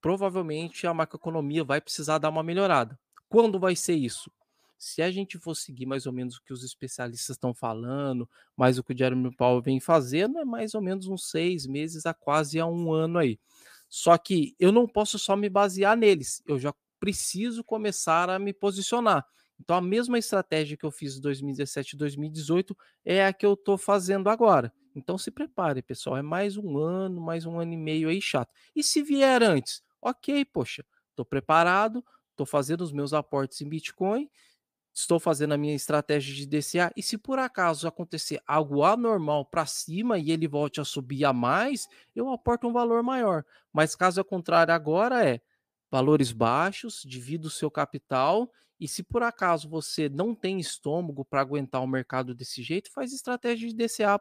provavelmente a macroeconomia vai precisar dar uma melhorada. Quando vai ser isso? Se a gente for seguir mais ou menos o que os especialistas estão falando, mais o que o Jeremy Paulo vem fazendo, é mais ou menos uns seis meses a quase um ano aí. Só que eu não posso só me basear neles, eu já preciso começar a me posicionar. Então a mesma estratégia que eu fiz em 2017 e 2018 é a que eu estou fazendo agora. Então se prepare, pessoal, é mais um ano, mais um ano e meio aí, chato. E se vier antes? Ok, poxa, estou preparado, estou fazendo os meus aportes em Bitcoin, Estou fazendo a minha estratégia de DCA. E se por acaso acontecer algo anormal para cima e ele volte a subir a mais, eu aporto um valor maior. Mas caso contrário, agora é valores baixos, divida o seu capital. E se por acaso você não tem estômago para aguentar o mercado desse jeito, faz estratégia de DCA.